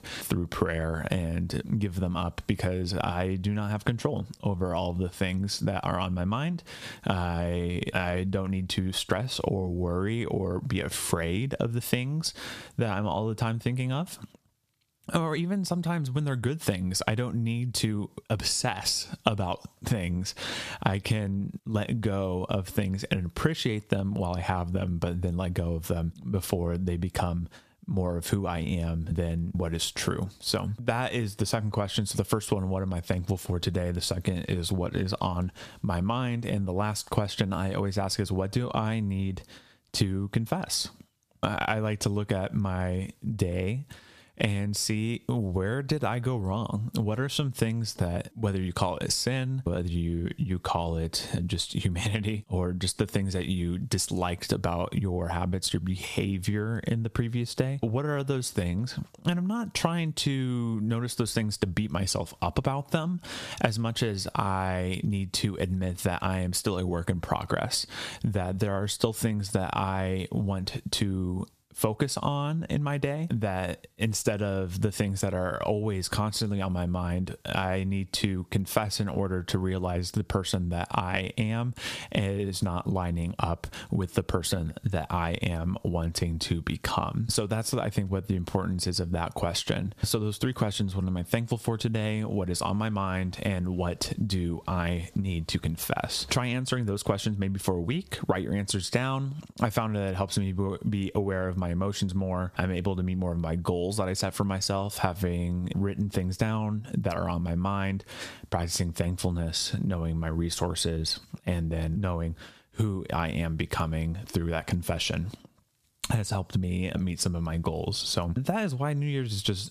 through prayer and give them up because I do not have control over all the things that are on my mind. I, I don't need to stress or worry or be afraid of the things that I'm all the time thinking of. Or even sometimes when they're good things, I don't need to obsess about things. I can let go of things and appreciate them while I have them, but then let go of them before they become more of who I am than what is true. So that is the second question. So the first one, what am I thankful for today? The second is what is on my mind? And the last question I always ask is what do I need to confess? I like to look at my day and see where did i go wrong what are some things that whether you call it sin whether you you call it just humanity or just the things that you disliked about your habits your behavior in the previous day what are those things and i'm not trying to notice those things to beat myself up about them as much as i need to admit that i am still a work in progress that there are still things that i want to focus on in my day that Instead of the things that are always constantly on my mind, I need to confess in order to realize the person that I am is not lining up with the person that I am wanting to become. So that's, what I think, what the importance is of that question. So those three questions, what am I thankful for today, what is on my mind, and what do I need to confess? Try answering those questions maybe for a week. Write your answers down. I found that it helps me be aware of my emotions more. I'm able to meet more of my goals. That I set for myself, having written things down that are on my mind, practicing thankfulness, knowing my resources, and then knowing who I am becoming through that confession has helped me meet some of my goals. So that is why New Year's is just